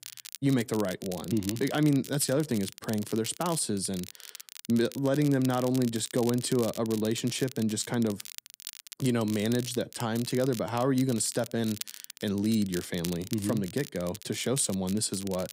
you make the right one mm-hmm. i mean that's the other thing is praying for their spouses and letting them not only just go into a, a relationship and just kind of you know manage that time together but how are you going to step in and lead your family mm-hmm. from the get-go to show someone this is what